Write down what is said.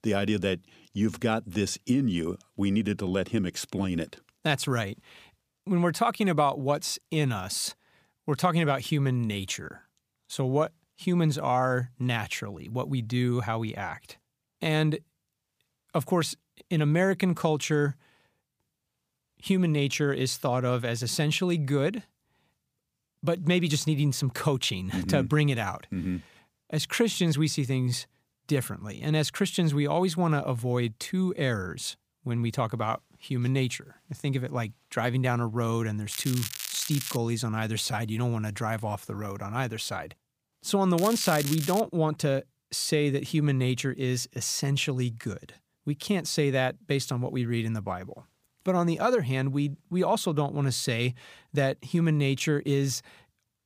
the idea that you've got this in you. We needed to let him explain it. That's right. When we're talking about what's in us, we're talking about human nature. So, what humans are naturally, what we do, how we act. And of course, in American culture, human nature is thought of as essentially good. But maybe just needing some coaching mm-hmm. to bring it out. Mm-hmm. As Christians, we see things differently. And as Christians, we always want to avoid two errors when we talk about human nature. I think of it like driving down a road and there's two steep gullies on either side. You don't want to drive off the road on either side. So, on the one side, we don't want to say that human nature is essentially good, we can't say that based on what we read in the Bible. But on the other hand, we we also don't want to say that human nature is